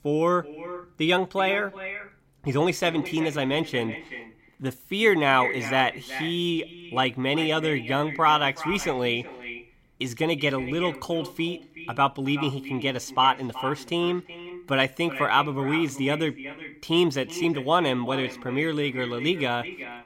for the young player, He's only 17, as I mentioned. The fear now is that he, like many other young products recently, is going to get a little cold feet about believing he can get a spot in the first team. But I think for Abba Ruiz, the other teams that seem to want him, whether it's Premier League or La Liga,